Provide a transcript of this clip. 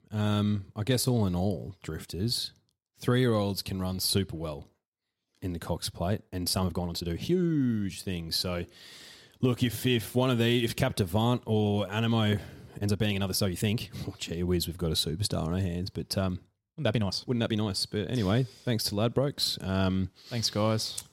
um, I guess all in all, drifters, three year olds can run super well in the Cox plate, and some have gone on to do huge things. So, look, if if one of these, if Captain or Animo ends up being another, so you think, well, gee whiz, we've got a superstar on our hands, but. um wouldn't that be nice wouldn't that be nice but anyway thanks to ladbrokes um, thanks guys